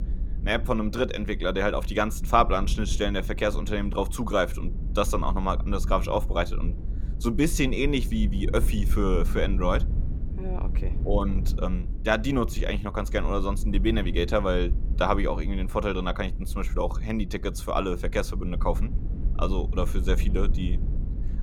Eine App von einem Drittentwickler, der halt auf die ganzen Fahrplan-Schnittstellen der Verkehrsunternehmen drauf zugreift und das dann auch nochmal anders grafisch aufbereitet. Und so ein bisschen ähnlich wie, wie Öffi für, für Android. Ja, okay. Und ja, ähm, die nutze ich eigentlich noch ganz gerne oder sonst ein DB-Navigator, weil da habe ich auch irgendwie den Vorteil drin, da kann ich dann zum Beispiel auch Handy-Tickets für alle Verkehrsverbünde kaufen. Also oder für sehr viele, die